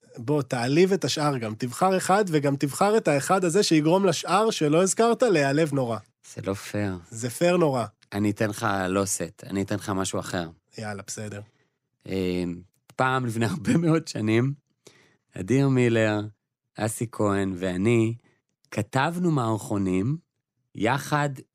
בוא, תעליב את השאר גם, תבחר אחד, וגם תבחר את האחד הזה שיגרום לשאר שלא הזכרת להיעלב נורא. זה לא פייר. זה פייר נורא. אני אתן לך לא סט, אני אתן לך משהו אחר. יאללה, בסדר. פעם, לפני הרבה מאוד שנים, אדיר מילר, אסי כהן ואני כתבנו מערכונים, יחד